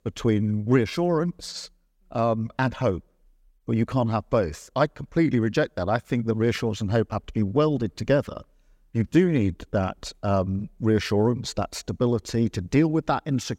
between reassurance um, and hope, but you can't have both. I completely reject that. I think the reassurance and hope have to be welded together. You do need that um, reassurance, that stability to deal with that